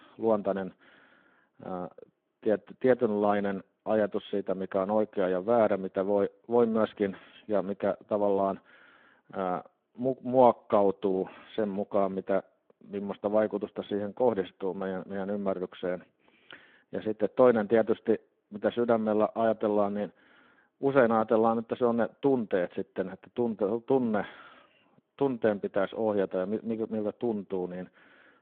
luontainen ää, tiet, tietynlainen ajatus siitä, mikä on oikea ja väärä, mitä voi, voi myöskin ja mikä tavallaan ää, muokkautuu sen mukaan, mitä millaista vaikutusta siihen kohdistuu meidän, meidän ymmärrykseen. Ja sitten toinen tietysti, mitä sydämellä ajatellaan, niin. Usein ajatellaan, että se on ne tunteet sitten, että tunne, tunteen pitäisi ohjata ja miltä tuntuu, niin,